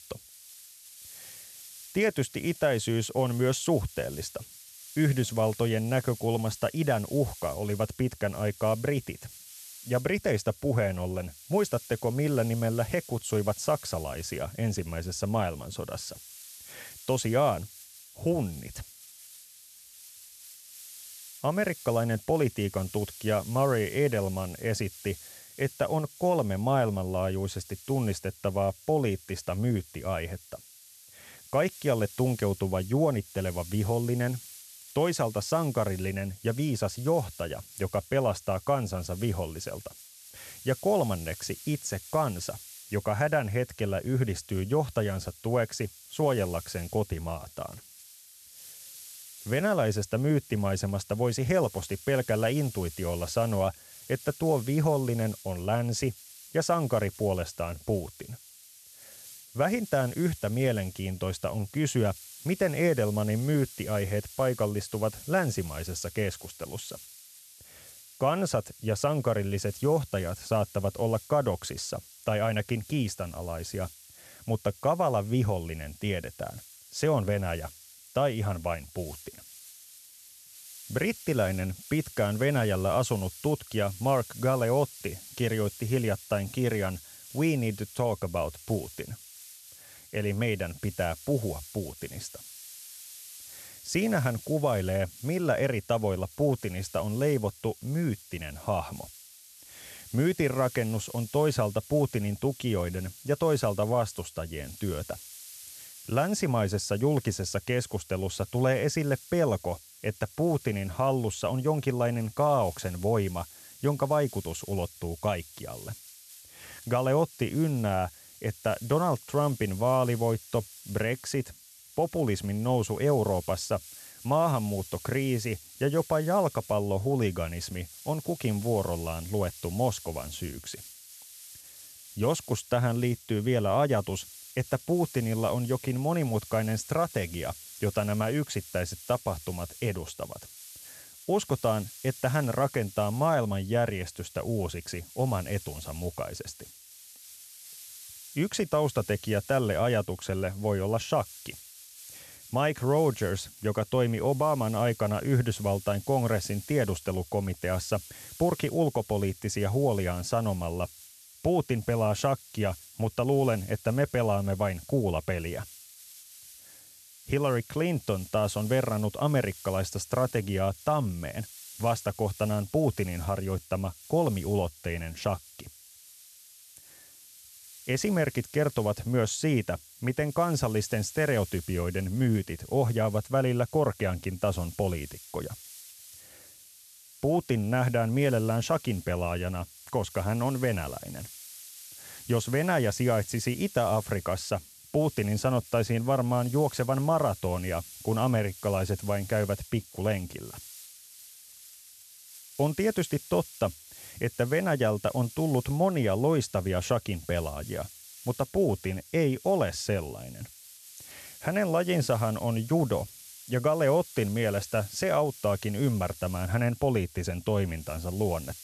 Tietysti itäisyys on myös suhteellista. Yhdysvaltojen näkökulmasta idän uhka olivat pitkän aikaa britit. Ja Briteistä puheen ollen, muistatteko millä nimellä he kutsuivat saksalaisia ensimmäisessä maailmansodassa? Tosiaan, hunnit. Amerikkalainen politiikan tutkija Murray Edelman esitti, että on kolme maailmanlaajuisesti tunnistettavaa poliittista myyttiaihetta. Kaikkialle tunkeutuva juonitteleva vihollinen, Toisaalta sankarillinen ja viisas johtaja, joka pelastaa kansansa viholliselta. Ja kolmanneksi itse kansa, joka hädän hetkellä yhdistyy johtajansa tueksi suojellakseen kotimaataan. Venäläisestä myyttimaisemasta voisi helposti pelkällä intuitiolla sanoa, että tuo vihollinen on länsi ja sankari puolestaan Putin. Vähintään yhtä mielenkiintoista on kysyä, Miten Edelmanin myyttiaiheet paikallistuvat länsimaisessa keskustelussa? Kansat ja sankarilliset johtajat saattavat olla kadoksissa tai ainakin kiistanalaisia, mutta kavala vihollinen tiedetään. Se on Venäjä tai ihan vain Putin. Brittiläinen pitkään Venäjällä asunut tutkija Mark Galeotti kirjoitti hiljattain kirjan We Need to Talk About Putin eli meidän pitää puhua Puutinista. Siinä hän kuvailee, millä eri tavoilla Puutinista on leivottu myyttinen hahmo. Myytin rakennus on toisaalta Putinin tukijoiden ja toisaalta vastustajien työtä. Länsimaisessa julkisessa keskustelussa tulee esille pelko, että Putinin hallussa on jonkinlainen kaauksen voima, jonka vaikutus ulottuu kaikkialle. Galeotti ynnää, että Donald Trumpin vaalivoitto, Brexit, populismin nousu Euroopassa, maahanmuuttokriisi ja jopa jalkapallohuliganismi on kukin vuorollaan luettu Moskovan syyksi. Joskus tähän liittyy vielä ajatus, että Putinilla on jokin monimutkainen strategia, jota nämä yksittäiset tapahtumat edustavat. Uskotaan, että hän rakentaa maailmanjärjestystä uusiksi oman etunsa mukaisesti. Yksi taustatekijä tälle ajatukselle voi olla shakki. Mike Rogers, joka toimi Obaman aikana Yhdysvaltain kongressin tiedustelukomiteassa, purki ulkopoliittisia huoliaan sanomalla, Putin pelaa shakkia, mutta luulen, että me pelaamme vain kuulapeliä. Hillary Clinton taas on verrannut amerikkalaista strategiaa tammeen, vastakohtanaan Putinin harjoittama kolmiulotteinen shakki. Esimerkit kertovat myös siitä, miten kansallisten stereotypioiden myytit ohjaavat välillä korkeankin tason poliitikkoja. Putin nähdään mielellään shakin pelaajana, koska hän on venäläinen. Jos Venäjä sijaitsisi Itä-Afrikassa, Putinin sanottaisiin varmaan juoksevan maratonia, kun amerikkalaiset vain käyvät pikkulenkillä. On tietysti totta, että Venäjältä on tullut monia loistavia shakin pelaajia, mutta Puutin ei ole sellainen. Hänen lajinsahan on judo, ja Gale mielestä se auttaakin ymmärtämään hänen poliittisen toimintansa